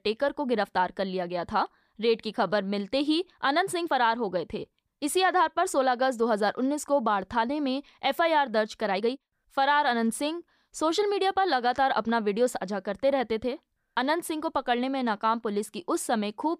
taker को गिरफ्तार कर लिया गया था रेड की खबर मिलते ही अनंत सिंह फरार हो गए थे इसी आधार पर 16 अगस्त 2019 को बाढ़ थाने में एफ दर्ज कराई गई फरार अनंत सिंह सोशल मीडिया पर लगातार अपना वीडियो साझा करते रहते थे अनंत सिंह को पकड़ने में नाकाम पुलिस की उस समय खूब